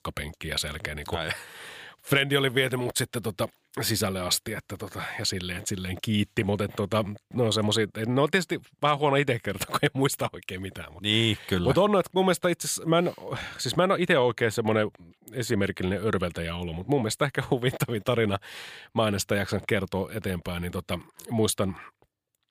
selkeä. Niin Frendi oli viety, mutta sitten tota, sisälle asti, että tota, ja silleen, silleen kiitti, mutta tota, ne on semmoisia, ne on tietysti vähän huono itse kertoa, kun ei muista oikein mitään. Mutta, niin, kyllä. Mutta onno, että mun itse mä en, siis mä en ole itse oikein semmoinen esimerkillinen örveltäjä ollut, mutta mun mielestä ehkä huvittavin tarina, mä aina sitä jaksan kertoa eteenpäin, niin tota, muistan